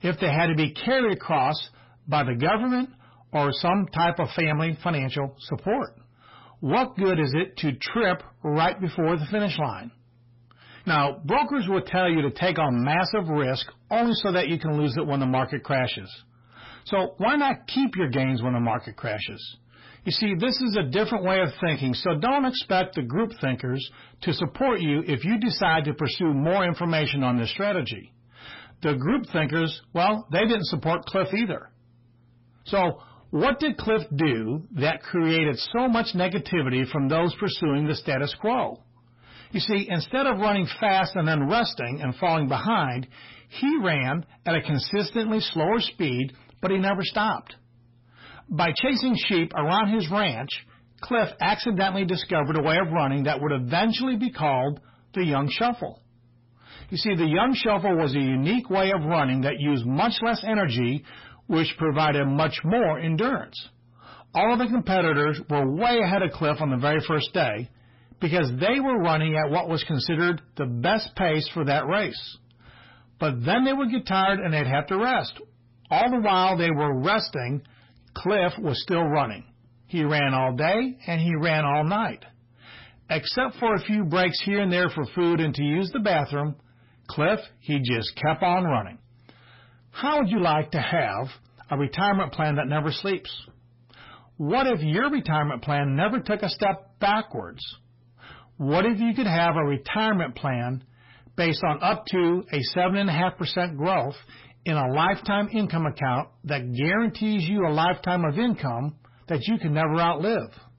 if they had to be carried across by the government or some type of family financial support. What good is it to trip right before the finish line? Now, brokers will tell you to take on massive risk only so that you can lose it when the market crashes. So, why not keep your gains when the market crashes? You see, this is a different way of thinking, so don't expect the group thinkers to support you if you decide to pursue more information on this strategy. the group thinkers well they didn't support cliff either so what did cliff do that created so much negativity from those pursuing the status quo. you see instead of running fast and then resting and falling behind he ran at a consistently slower speed but he never stopped by chasing sheep around his ranch. Cliff accidentally discovered a way of running that would eventually be called the Young Shuffle. You see, the Young Shuffle was a unique way of running that used much less energy, which provided much more endurance. All of the competitors were way ahead of Cliff on the very first day because they were running at what was considered the best pace for that race. But then they would get tired and they'd have to rest. All the while they were resting, Cliff was still running. He ran all day and he ran all night. Except for a few breaks here and there for food and to use the bathroom, Cliff, he just kept on running. How would you like to have a retirement plan that never sleeps? What if your retirement plan never took a step backwards? What if you could have a retirement plan based on up to a 7.5% growth in a lifetime income account that guarantees you a lifetime of income? That you can never outlive.